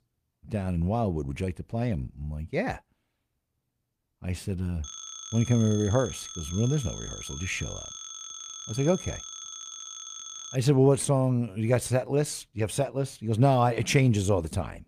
down in Wildwood. Would you like to play them? I'm like, Yeah. I said, Uh, when can come to rehearse? He goes, Well, there's no rehearsal. Just show up. I was like, Okay. I said, Well, what song? You got set lists? You have set list?" He goes, No, I, it changes all the time.